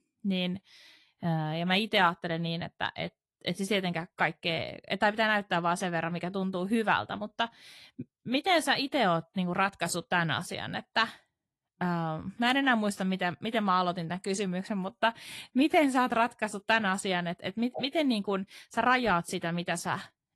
niin Ja mä itse ajattelen niin, että et, et se siis tietenkään kaikkea, tai pitää näyttää vain sen verran, mikä tuntuu hyvältä, mutta miten sä itse niinku ratkaissut tämän asian? että uh, Mä en enää muista, miten, miten mä aloitin tämän kysymyksen, mutta miten sä olet ratkaissut tämän asian, että et, miten niin kuin, sä rajaat sitä, mitä sä